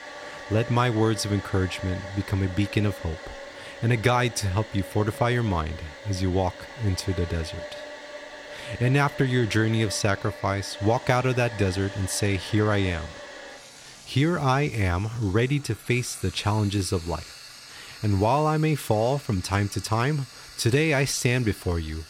Let my words of encouragement become a beacon of hope and a guide to help you fortify your mind as you walk into the desert. And after your journey of sacrifice, walk out of that desert and say, "Here I am. Here I am, ready to face the challenges of life. And while I may fall from time to time, today I stand before you